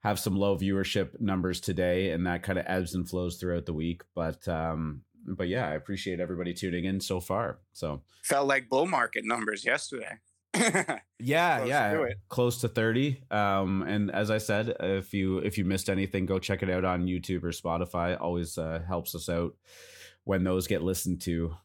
have some low viewership numbers today and that kind of ebbs and flows throughout the week. But, um, but yeah, I appreciate everybody tuning in so far. So, felt like bull market numbers yesterday. yeah, close yeah, to close to 30. Um and as I said, if you if you missed anything, go check it out on YouTube or Spotify. It always uh, helps us out when those get listened to